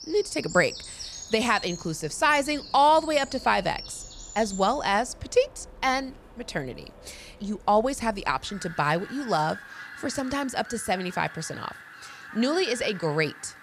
need to take a break. They have inclusive sizing all the way up to 5X. As well as petite and maternity. You always have the option to buy what you love for sometimes up to 75% off. Newly is a great